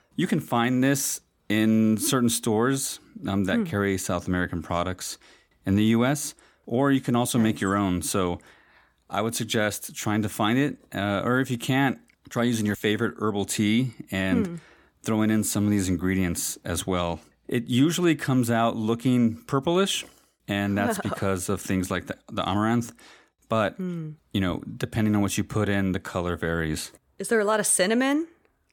You can find this. In certain stores um, that mm. carry South American products in the US, or you can also nice. make your own. So I would suggest trying to find it, uh, or if you can't, try using your favorite herbal tea and mm. throwing in some of these ingredients as well. It usually comes out looking purplish, and that's oh. because of things like the, the amaranth. But, mm. you know, depending on what you put in, the color varies. Is there a lot of cinnamon?